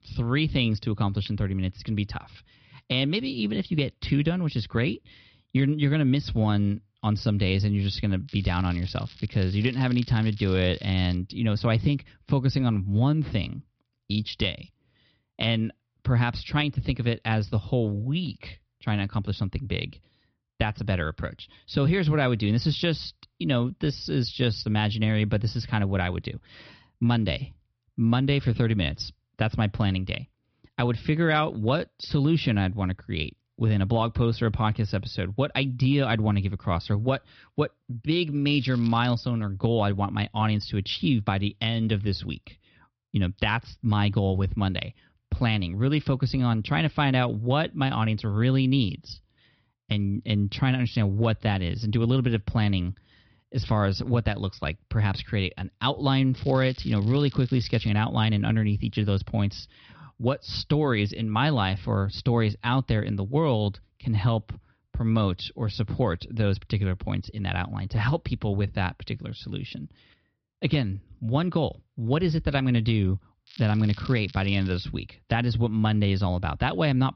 three things to accomplish in thirty minutes is going to be tough. And maybe even if you get two done, which is great, you're you're going to miss one on some days and you're just going to be down on yourself because you didn't have any time to do it. And, you know, so I think focusing on one thing each day. And perhaps trying to think of it as the whole week trying to accomplish something big that's a better approach so here's what i would do and this is just you know this is just imaginary but this is kind of what i would do monday monday for 30 minutes that's my planning day i would figure out what solution i'd want to create within a blog post or a podcast episode what idea i'd want to give across or what, what big major milestone or goal i'd want my audience to achieve by the end of this week you know that's my goal with monday planning really focusing on trying to find out what my audience really needs and and trying to understand what that is and do a little bit of planning as far as what that looks like perhaps create an outline for it you know really quickly sketching an outline and underneath each of those points what stories in my life or stories out there in the world can help promote or support those particular points in that outline to help people with that particular solution again one goal what is it that i'm going to do that I'm gonna create by the end of this week. That is what Monday is all about. That way, I'm not